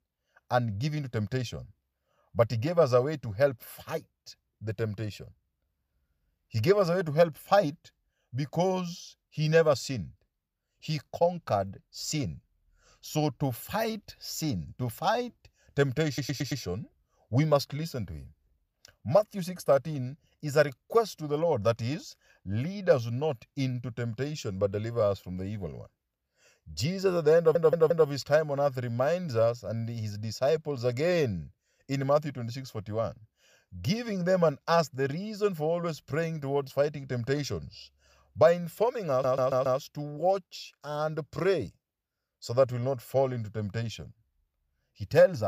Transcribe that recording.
and give in to temptation, but he gave us a way to help fight the temptation. He gave us a way to help fight because he never sinned. He conquered sin. So to fight sin, to fight temptation, we must listen to him. Matthew 6:13 is a request to the Lord that is lead us not into temptation but deliver us from the evil one. Jesus at the end of his time on earth reminds us and his disciples again in Matthew 26:41 giving them and us the reason for always praying towards fighting temptations by informing us to watch and pray so that we will not fall into temptation. He tells